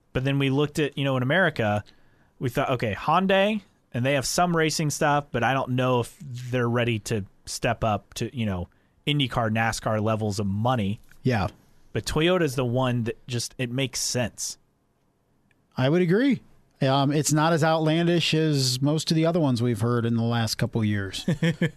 But then we looked at, you know, in America, we thought, okay, Hyundai and they have some racing stuff but i don't know if they're ready to step up to you know indycar nascar levels of money yeah but toyota is the one that just it makes sense i would agree um, it's not as outlandish as most of the other ones we've heard in the last couple of years